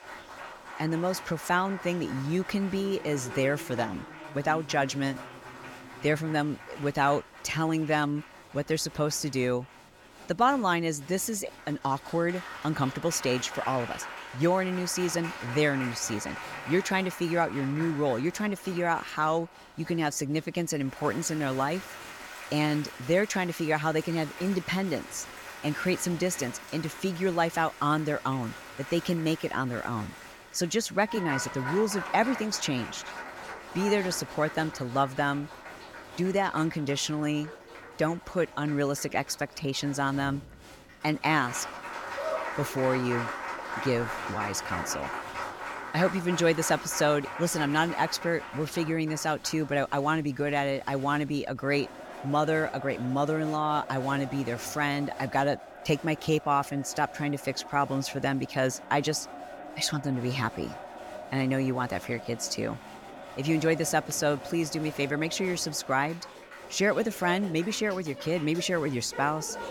And the most profound thing that you can be is there for them without judgment, there for them without telling them what they're supposed to do. The bottom line is this is an awkward, uncomfortable stage for all of us. You're in a new season, they're in a new season. You're trying to figure out your new role, you're trying to figure out how you can have significance and importance in their life, and they're trying to figure out how they can have independence and create some distance and to figure life out on their own that they can make it on their own so just recognize that the rules of everything's changed be there to support them to love them do that unconditionally don't put unrealistic expectations on them and ask before you give wise counsel i hope you've enjoyed this episode listen i'm not an expert we're figuring this out too but i, I want to be good at it i want to be a great mother a great mother in law i want to be their friend i've got to take my cape off and stop trying to fix problems for them because i just i just want them to be happy and i know you want that for your kids too if you enjoyed this episode please do me a favor make sure you're subscribed share it with a friend maybe share it with your kid maybe share it with your spouse